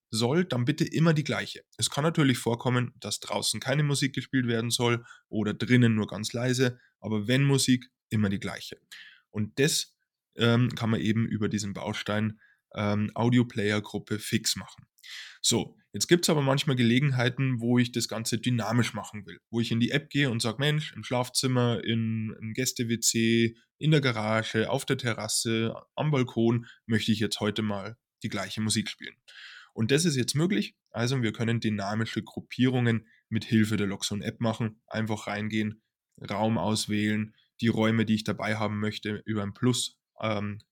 soll, dann bitte immer die gleiche. Es kann natürlich vorkommen, dass draußen keine Musik gespielt werden soll oder drinnen nur ganz leise, aber wenn Musik, immer die gleiche. Und das ähm, kann man eben über diesen Baustein. Audio Player Gruppe fix machen. So, jetzt gibt es aber manchmal Gelegenheiten, wo ich das Ganze dynamisch machen will, wo ich in die App gehe und sage: Mensch, im Schlafzimmer, im in, in Gäste-WC, in der Garage, auf der Terrasse, am Balkon, möchte ich jetzt heute mal die gleiche Musik spielen. Und das ist jetzt möglich. Also wir können dynamische Gruppierungen mit Hilfe der Luxon app machen. Einfach reingehen, Raum auswählen, die Räume, die ich dabei haben möchte, über ein Plus